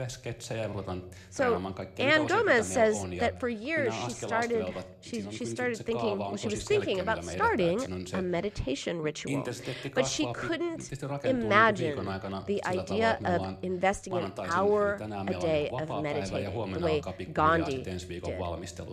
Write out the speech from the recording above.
So Ann Gomez says that for years she started she, she started thinking, well, she was thinking about starting a meditation ritual, but she couldn't imagine the idea of investing an hour a day of meditating the way Gandhi did